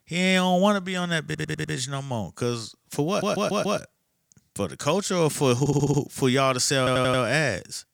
He ain't don't wanna be on that bitch no more. Cause for what? For the culture or for, for y'all to sell ads?